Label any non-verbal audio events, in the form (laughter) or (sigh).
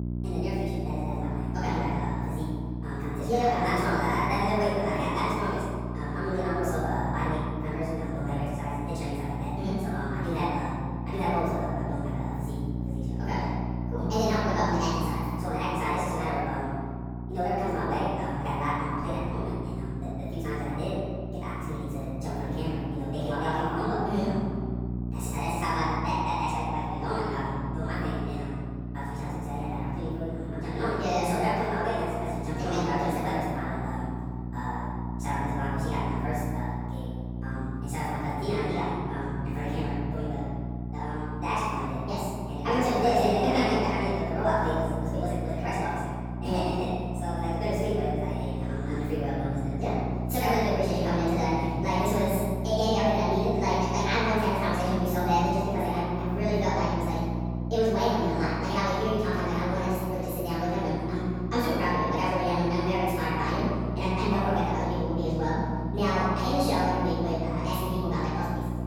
in the near future. That is that is my plan. Okay, I'm do like a, a a physique um competition. Yeah, I, yeah. I, I'm not the strongest. I I definitely lift weights, but I'm not (laughs) I'm not the strongest. Um, I'm really I'm more so of a, a body weight kind of person. I'm doing bodyweight exercises and hit training and stuff like that. Mm-hmm. So um, I do have uh, I do have goals of of of doing like a, a physique a physique show. Okay, yeah, cool. And then how? What about on the acting side? So on the acting side, it's just a matter of um. You know, whatever comes my way, um, I got a lot on my plate at the moment, and um, the the few times that I did get the opportunity to jump in front of the camera, you know, they came out, they all came off a humbug. Mm-hmm. And um, that's just how, that's just how my that that aspect of life has been going. You know, I've been doing my thing, and then others um, reach out to me and say, "Hey, I got an opportunity for you." And I'm like, "I'm jumping on it." Yeah, yeah. So whatever comes my way, man, I just I just been jumping. Take on advantage, it, by whether, it's, yep. whether it's the modeling. Um, uh, Shout out to Miss Blanco. She got me my first uh, gig, um, and shout out to my cousin Tion. He got me um, in front of the camera doing the the um, the action film I did. Yes, and the I remember seeing those clips. Yeah, and, yeah. and, and, the, and the, irony, (laughs) the irony of the, the role I played was, was was was a was a correctional officer. Mm. (laughs) so it was like it was bittersweet, but it was like, hey, man, I'm I'm, on, I'm in the free world doing this now. So. Yeah. so I really do appreciate you coming in today. Yeah, thank you. Like this was it gave me everything that i needed like, like like i wanted to have this conversation with you so badly just because like i i really felt like it was like it was weighing on me a lot right. like and i would hear you talking i'm like i want to just like really just sit down with him and mm-hmm. i'm i'm i'm super proud of you like i really am and i'm, and I'm very inspired by you mm-hmm. and I, I know for a fact that other people will be as well now i end the show every week with uh asking people about their puzzle pieces